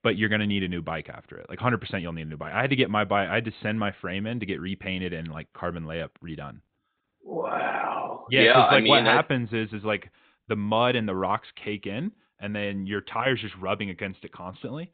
but you're going to need a new bike after it like 100% you'll need a new bike i had to get my bike i had to send my frame in to get repainted and like carbon layup redone wow yeah because yeah, like I mean, what that's... happens is is like the mud and the rocks cake in and then your tires just rubbing against it constantly